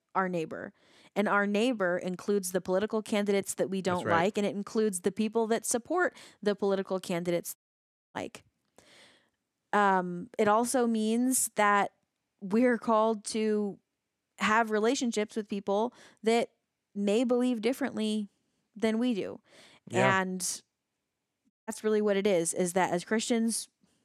our neighbor. And our neighbor includes the political candidates that we don't right. like, and it includes the people that support the political candidates like. Um, it also means that we're called to have relationships with people that may believe differently than we do. Yeah. And that's really what it is is that as christians